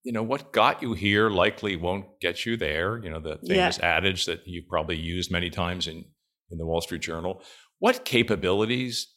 you know what got you here likely won't get you there you know the famous yeah. adage that you've probably used many times in in the wall street journal what capabilities